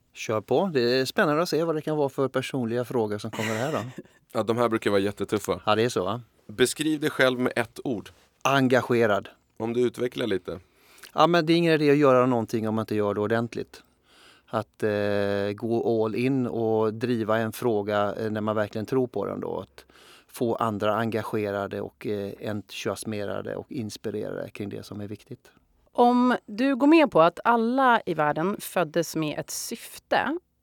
Kör på. Det är spännande att se vad det kan vara för personliga frågor. som kommer här. Då. ja, de här brukar vara jättetuffa. Ja, det är så, va? Beskriv dig själv med ett ord. Engagerad. Om du utvecklar lite. Ja, men det är ingen idé att göra någonting om man inte gör det ordentligt. Att eh, gå all-in och driva en fråga när man verkligen tror på den. Då. Att få andra engagerade, och eh, entusiasmerade och inspirerade kring det som är viktigt. Om du går med på att alla i världen föddes med ett syfte